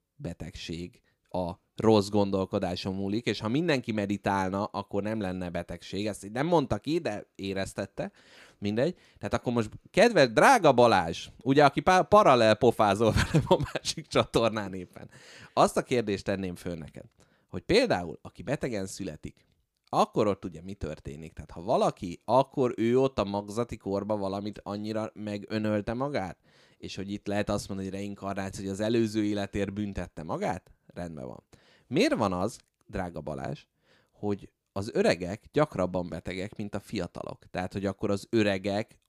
betegség a rossz gondolkodáson múlik, és ha mindenki meditálna, akkor nem lenne betegség. Ezt nem mondta ide, de éreztette. Mindegy. Tehát akkor most kedves, drága Balázs, ugye, aki paralel pofázol velem a másik csatornán éppen. Azt a kérdést tenném föl neked, hogy például, aki betegen születik, akkor ott ugye mi történik? Tehát ha valaki, akkor ő ott a magzati korba valamit annyira megönölte magát? És hogy itt lehet azt mondani, hogy reinkarnáció, hogy az előző életért büntette magát? Rendben van. Miért van az, drága Balázs, hogy az öregek gyakrabban betegek, mint a fiatalok. Tehát, hogy akkor az öregek